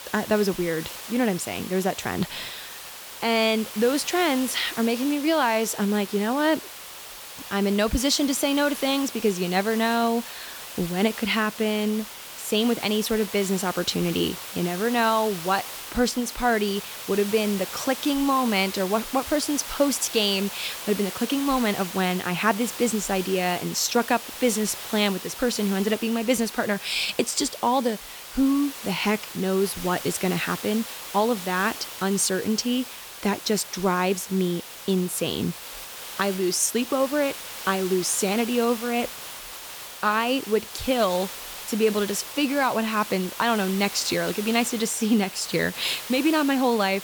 I, that was a weird. You know what I'm saying? There was that trend. And those trends are making me realize I'm like, you know what? I'm in no position to say no to things because you never know when it could happen. Same with any sort of business opportunity, you never know what person's party would have been the clicking moment or what, what person's post game would have been the clicking moment of when i had this business idea and struck up a business plan with this person who ended up being my business partner it's just all the who the heck knows what is going to happen all of that uncertainty that just drives me insane i lose sleep over it i lose sanity over it I would kill to be able to just figure out what happens. I don't know, next year. Like, it'd be nice to just see next year. Maybe not my whole